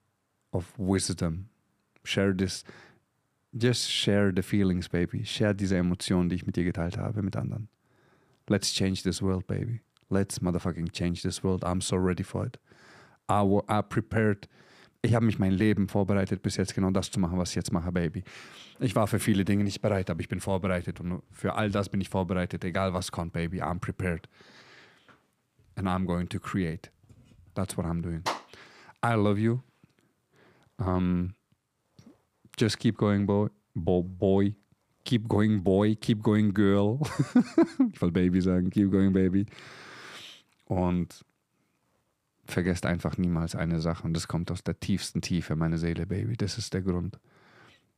of Wisdom. Share this. Just share the feelings, Baby. Share diese emotion, die ich mit dir geteilt habe, mit anderen. Let's change this world, Baby. Let's motherfucking change this world. I'm so ready for it. I'm w- I prepared. Ich habe mich mein Leben vorbereitet, bis jetzt genau das zu machen, was ich jetzt mache, Baby. Ich war für viele Dinge nicht bereit, aber ich bin vorbereitet und für all das bin ich vorbereitet. Egal was kommt, Baby, I'm prepared and I'm going to create. That's what I'm doing. I love you. Um, just keep going, boy. Bo- boy, keep going, boy. Keep going, girl. ich wollte Baby sagen, keep going, Baby. Und Vergesst einfach niemals eine Sache und das kommt aus der tiefsten Tiefe meiner Seele, Baby. Das ist der Grund,